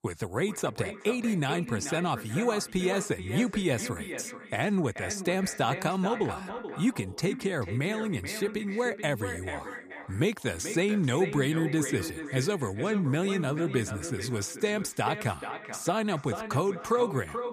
with rates up to 89% off USPS and UPS rates and with the Stamps.com mobile app. You can take care of mailing and shipping wherever you are. Make the same no brainer decision as over 1 million other businesses with Stamps.com. Sign up with Code Program